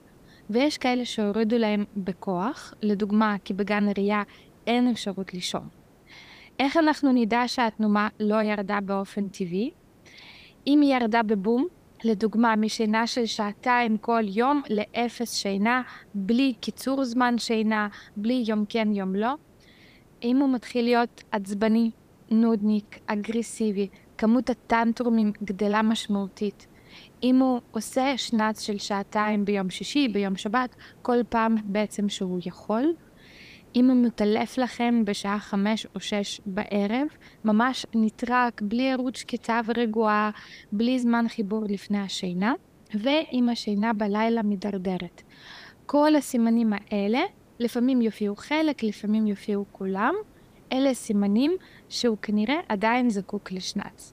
ויש כאלה שיורידו להם בכוח, לדוגמה, כי בגן ראייה אין אפשרות לישון. איך אנחנו נדע שהתנומה לא ירדה באופן טבעי? אם היא ירדה בבום, לדוגמה, משינה של שעתיים כל יום לאפס שינה, בלי קיצור זמן שינה, בלי יום כן יום לא, אם הוא מתחיל להיות עצבני, נודניק, אגרסיבי, כמות הטנטרומים גדלה משמעותית. אם הוא עושה שנץ של שעתיים ביום שישי, ביום שבת, כל פעם בעצם שהוא יכול. אם הוא מתעלף לכם בשעה חמש או שש בערב, ממש נטרק בלי ערות שקטה ורגועה, בלי זמן חיבור לפני השינה. ואם השינה בלילה מידרדרת. כל הסימנים האלה, לפעמים יופיעו חלק, לפעמים יופיעו כולם. אלה סימנים שהוא כנראה עדיין זקוק לשנץ.